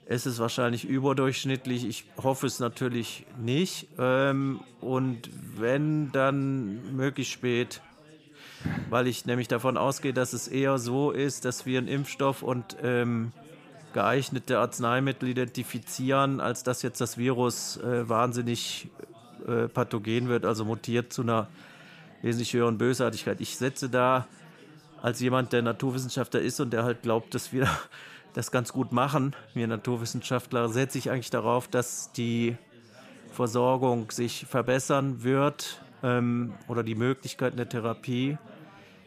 Ist es ist wahrscheinlich überdurchschnittlich. Ich hoffe es natürlich nicht. Ähm, und wenn dann möglichst spät weil ich nämlich davon ausgehe, dass es eher so ist, dass wir einen Impfstoff und ähm, geeignete Arzneimittel identifizieren, als dass jetzt das Virus äh, wahnsinnig äh, pathogen wird, also mutiert zu einer wesentlich höheren Bösartigkeit. Ich setze da als jemand, der Naturwissenschaftler ist und der halt glaubt, dass wir das ganz gut machen, wir Naturwissenschaftler, setze ich eigentlich darauf, dass die Versorgung sich verbessern wird oder die Möglichkeiten der Therapie.